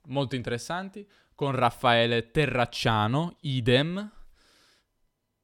molto interessanti, con Raffaele Terracciano, idem.